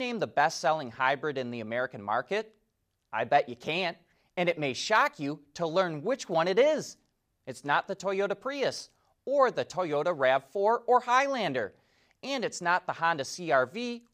the best selling hybrid in the American market? I bet you can't and it may shock you to learn which one it is it's not the toyota prius or the toyota rav4 or highlander and it's not the honda crv